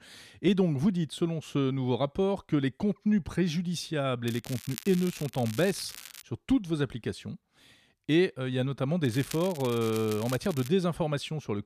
Et donc vous dites, selon ce nouveau rapport, que les contenus préjudiciables et les contenus haineux sont en baisse sur toutes vos applications. Et il euh, y a notamment des efforts euh, en matière de désinformation sur le